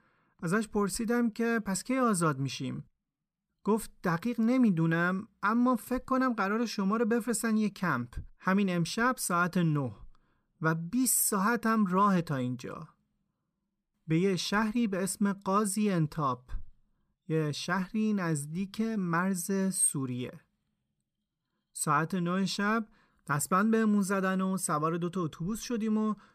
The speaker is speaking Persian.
ازش پرسیدم که پس کی آزاد میشیم گفت دقیق نمیدونم اما فکر کنم قرار شما رو بفرستن یه کمپ همین امشب ساعت نه و 20 ساعتم هم راه تا اینجا به یه شهری به اسم قاضی انتاب یه شهری نزدیک مرز سوریه ساعت نه شب دستبند به امون زدن و سوار دوتا اتوبوس شدیم و